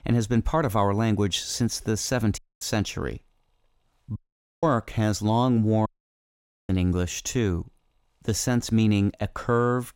and has been part of our language since the century. quirk has long worn in English, too. The sense meaning a curve,